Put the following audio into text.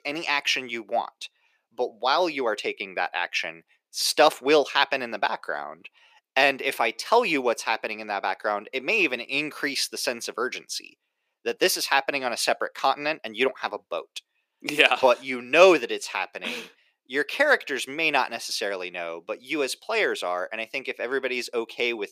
any action you want. But while you are taking that action, stuff will happen in the background. And if I tell you what's happening in that background, it may even increase the sense of urgency that this is happening on a separate continent and you don't have a boat. Yeah. But you know that it's happening. your characters may not necessarily know but you as players are and i think if everybody's okay